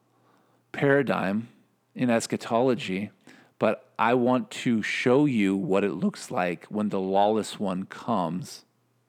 paradigm in eschatology, but I want to show you what it looks like when the lawless one comes